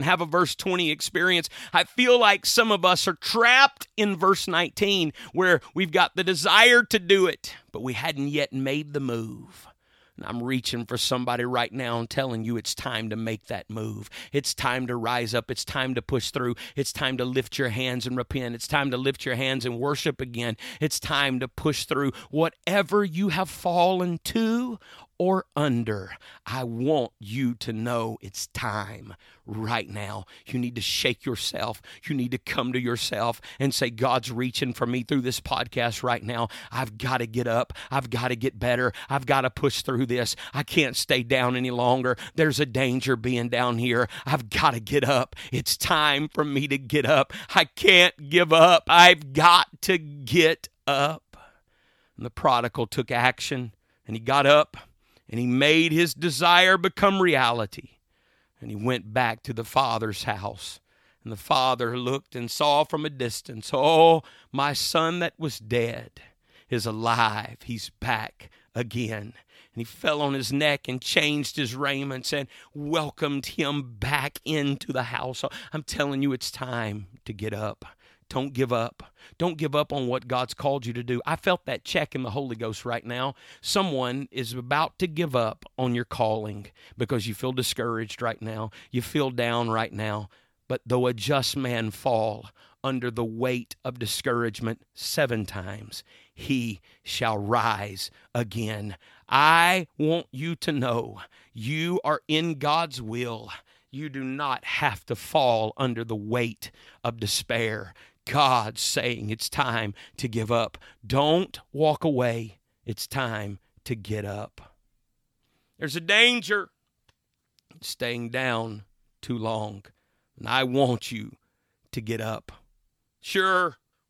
have a verse 20 experience. I feel like some of us are trapped in verse 19 where we've got the desire to do it, but we hadn't yet made the move. And I'm reaching for somebody right now and telling you it's time to make that move. It's time to rise up. It's time to push through. It's time to lift your hands and repent. It's time to lift your hands and worship again. It's time to push through whatever you have fallen to. Or under, I want you to know it's time right now. You need to shake yourself. You need to come to yourself and say, God's reaching for me through this podcast right now. I've got to get up. I've got to get better. I've got to push through this. I can't stay down any longer. There's a danger being down here. I've got to get up. It's time for me to get up. I can't give up. I've got to get up. And the prodigal took action and he got up. And he made his desire become reality. And he went back to the father's house. And the father looked and saw from a distance, Oh, my son that was dead is alive. He's back again. And he fell on his neck and changed his raiments and welcomed him back into the house. I'm telling you, it's time to get up. Don't give up. Don't give up on what God's called you to do. I felt that check in the Holy Ghost right now. Someone is about to give up on your calling because you feel discouraged right now. You feel down right now. But though a just man fall under the weight of discouragement 7 times, he shall rise again. I want you to know you are in God's will. You do not have to fall under the weight of despair god's saying it's time to give up don't walk away it's time to get up there's a danger of staying down too long and i want you to get up. sure